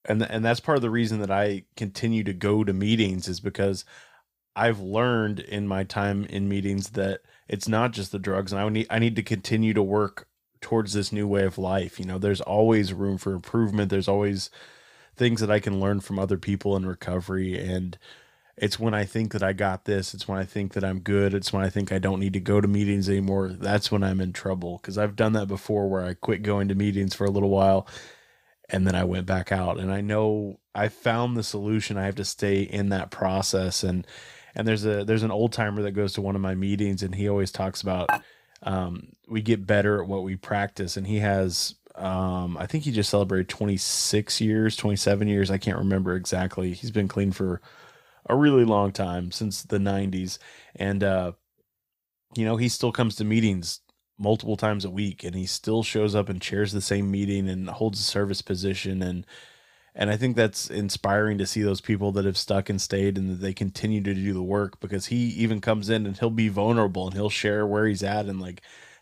and, th- and that's part of the reason that i continue to go to meetings is because i've learned in my time in meetings that it's not just the drugs and i need i need to continue to work towards this new way of life you know there's always room for improvement there's always things that i can learn from other people in recovery and it's when I think that I got this, it's when I think that I'm good, it's when I think I don't need to go to meetings anymore, that's when I'm in trouble cuz I've done that before where I quit going to meetings for a little while and then I went back out and I know I found the solution. I have to stay in that process and and there's a there's an old timer that goes to one of my meetings and he always talks about um we get better at what we practice and he has um I think he just celebrated 26 years, 27 years, I can't remember exactly. He's been clean for a really long time since the nineties. And uh you know, he still comes to meetings multiple times a week and he still shows up and chairs the same meeting and holds a service position and and I think that's inspiring to see those people that have stuck and stayed and that they continue to do the work because he even comes in and he'll be vulnerable and he'll share where he's at and like,